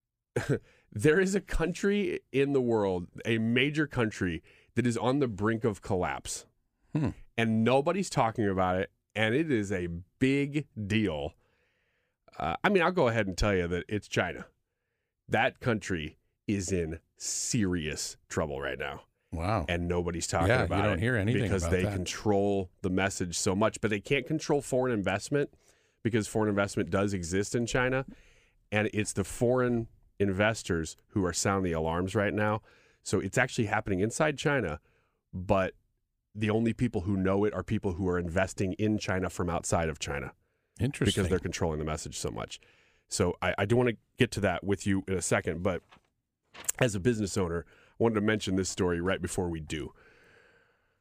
there is a country in the world, a major country that is on the brink of collapse, hmm. and nobody's talking about it. And it is a big deal. Uh, I mean, I'll go ahead and tell you that it's China. That country is in serious trouble right now. Wow! And nobody's talking yeah, about it. You don't it hear anything because about they that. control the message so much. But they can't control foreign investment because foreign investment does exist in China, and it's the foreign. Investors who are sounding the alarms right now. So it's actually happening inside China, but the only people who know it are people who are investing in China from outside of China. Interesting. Because they're controlling the message so much. So I, I do want to get to that with you in a second, but as a business owner, I wanted to mention this story right before we do.